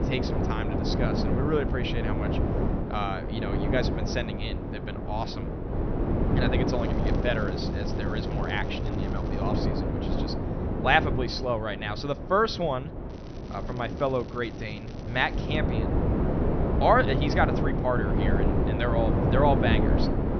take some time to discuss and we really appreciate how much uh you know you guys have been sending in. They've been awesome. And I think it's only going to get better as as there is more action in the MLB offseason, which is just laughably slow right now. So the first one uh, from my fellow great dane, Matt Campion. Are he's got a three-parter here and and they're all they're all bangers.